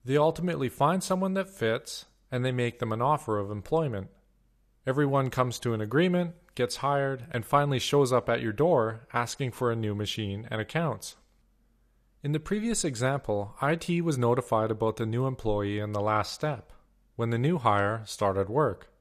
They ultimately find someone that fits and they make them an offer of employment. Everyone comes to an agreement, gets hired, and finally shows up at your door asking for a new machine and accounts. In the previous example, IT was notified about the new employee in the last step, when the new hire started work.